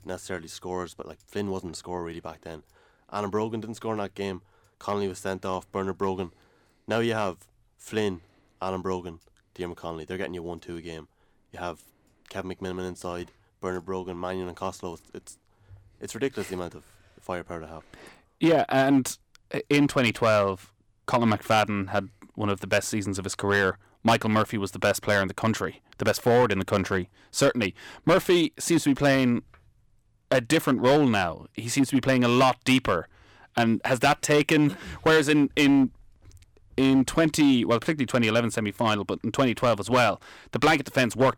necessarily scorers, but like Flynn wasn't a scorer really back then. Alan Brogan didn't score in that game. Connolly was sent off. Bernard Brogan. Now you have Flynn, Alan Brogan, Diarmuid Connolly. They're getting you one, two a game. You have Kevin McMillan inside. Bernard Brogan, Mannion and costello it's it's ridiculous the amount of the firepower they have. Yeah, and in twenty twelve, Colin McFadden had one of the best seasons of his career. Michael Murphy was the best player in the country, the best forward in the country, certainly. Murphy seems to be playing a different role now. He seems to be playing a lot deeper. And has that taken whereas in in, in twenty well, particularly twenty eleven semi final, but in twenty twelve as well, the blanket defence